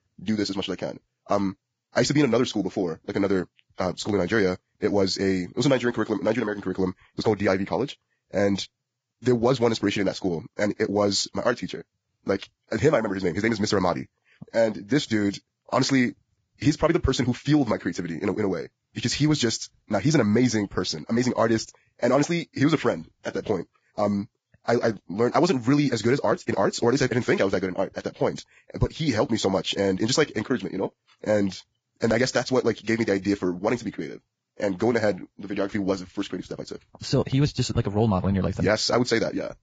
do this as much as I can." Um, I used to be in another school before, like another uh, school in Nigeria. It was a it was a Nigerian curriculum, Nigerian American curriculum. It was called D I V College, and there was one inspiration in that school, and it was my art teacher. Like, him, I remember his name. His name is Mister Amadi, and this dude, honestly. He's probably the person who fueled my creativity in a in a way, because he was just now nah, he's an amazing person, amazing artist, and honestly he was a friend at that point. Um, I I learned I wasn't really as good as art in arts, or at least I didn't think I was that good in art at that point. But he helped me so much and in just like encouragement, you know, and and I guess that's what like gave me the idea for wanting to be creative. And going ahead, the videography was the first creative step I took. So he was just like a role model in your life then. Yes, I would say that. Yeah,